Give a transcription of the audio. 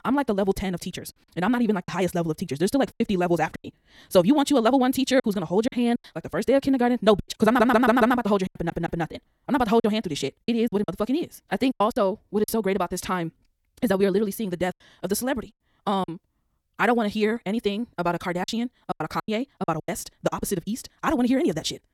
I'm like the level 10 of teachers, and I'm not even like the highest level of teachers. There's still like 50 levels after me. So if you want you a level 1 teacher who's going to hold your hand like the first day of kindergarten, no bitch, cuz I'm not about to hold your hand for nothing. I'm not about to hold your hand through this shit. It is what it motherfucking is. I think also what is so great about this time is that we are literally seeing the death of the celebrity. Um I don't want to hear anything about a Kardashian, about a Kanye, about a West, the opposite of East. I don't want to hear any of that shit.